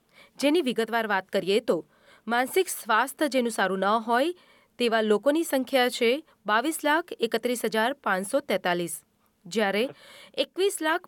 જેની વિગતવાર વાત કરીએ તો માનસિક સ્વાસ્થ્ય જેનું સારું ન હોય તેવા લોકોની સંખ્યા છે બાવીસ લાખ એકત્રીસ હજાર પાંચસો જ્યારે એકવીસ લાખ